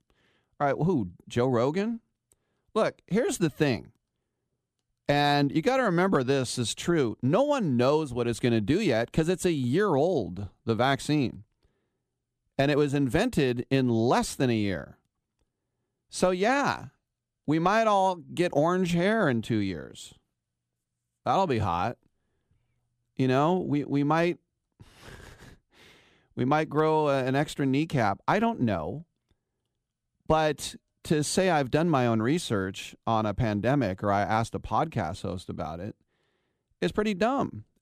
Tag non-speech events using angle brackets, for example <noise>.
right, well, who? Joe Rogan? Look, here's the thing, and you got to remember this is true. No one knows what it's going to do yet because it's a year old the vaccine and it was invented in less than a year so yeah we might all get orange hair in two years that'll be hot you know we, we might <laughs> we might grow a, an extra kneecap i don't know. but to say i've done my own research on a pandemic or i asked a podcast host about it is pretty dumb.